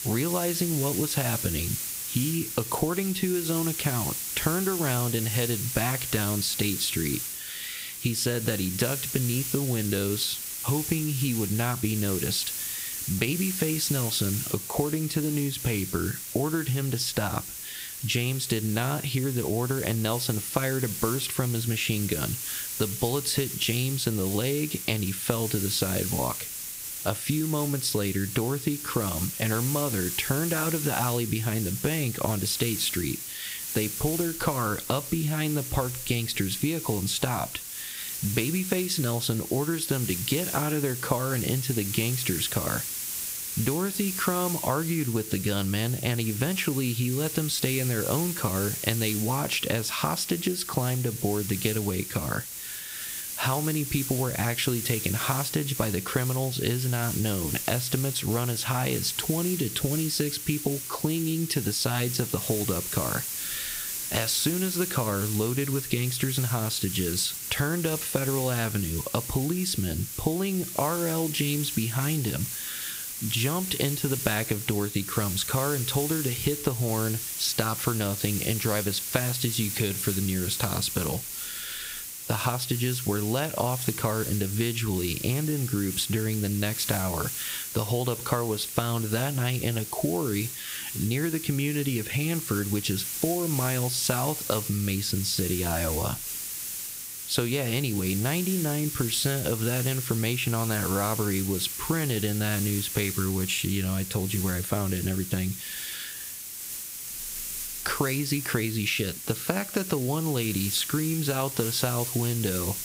Realizing what was happening, he, according to his own account, turned around and headed back down State Street. He said that he ducked beneath the windows, hoping he would not be noticed. Babyface Nelson, according to the newspaper, ordered him to stop. James did not hear the order and Nelson fired a burst from his machine gun. The bullets hit James in the leg and he fell to the sidewalk. A few moments later, Dorothy Crumb and her mother turned out of the alley behind the bank onto State Street. They pulled her car up behind the parked gangster's vehicle and stopped. Babyface Nelson orders them to get out of their car and into the gangster's car. Dorothy Crum argued with the gunmen and eventually he let them stay in their own car and they watched as hostages climbed aboard the getaway car. How many people were actually taken hostage by the criminals is not known. Estimates run as high as 20 to 26 people clinging to the sides of the holdup car. As soon as the car, loaded with gangsters and hostages, turned up Federal Avenue, a policeman, pulling R.L. James behind him, jumped into the back of Dorothy Crumb's car and told her to hit the horn, stop for nothing, and drive as fast as you could for the nearest hospital. The hostages were let off the car individually and in groups during the next hour. The holdup car was found that night in a quarry near the community of Hanford, which is four miles south of Mason City, Iowa. So, yeah, anyway, 99% of that information on that robbery was printed in that newspaper, which, you know, I told you where I found it and everything. Crazy, crazy shit. The fact that the one lady screams out the south window